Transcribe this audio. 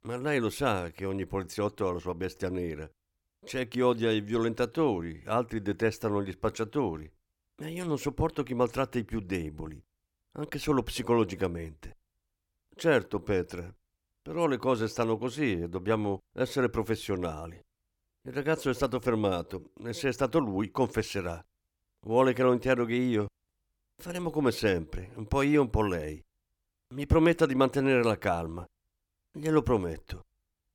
ma lei lo sa che ogni poliziotto ha la sua bestia nera. C'è chi odia i violentatori, altri detestano gli spacciatori, ma io non sopporto chi maltratta i più deboli, anche solo psicologicamente. Certo, Petra, però le cose stanno così e dobbiamo essere professionali. Il ragazzo è stato fermato e se è stato lui, confesserà. Vuole che lo interroghi io? Faremo come sempre, un po' io, un po' lei. Mi prometta di mantenere la calma. Glielo prometto.